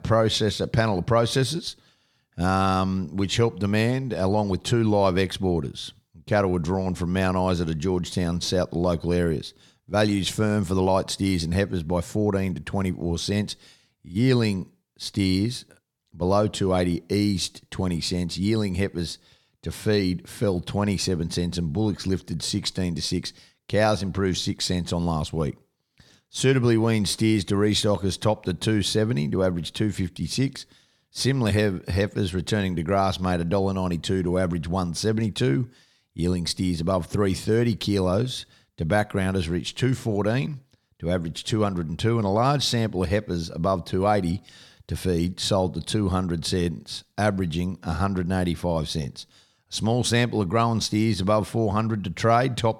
process, a panel of processors um, which helped demand, along with two live exporters. Cattle were drawn from Mount Isa to Georgetown, south of the local areas. Values firm for the light steers and heifers by 14 to 24 cents. Yearling steers below 280, east 20 cents. Yearling heifers. To feed fell 27 cents and bullocks lifted 16 to 6. Cows improved 6 cents on last week. Suitably weaned steers to restockers topped at 270 to average 256. Similar he- heifers returning to grass made a dollar to average 172. Yielding steers above 330 kilos to background has reached 214 to average 202. And a large sample of heifers above 280 to feed sold to two hundred cents, averaging 185 cents small sample of growing steers above 400 to trade